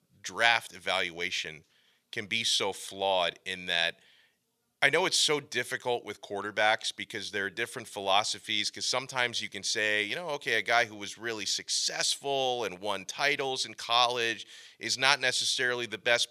Draft evaluation can be so flawed in that I know it's so difficult with quarterbacks because there are different philosophies. Because sometimes you can say, you know, okay, a guy who was really successful and won titles in college is not necessarily the best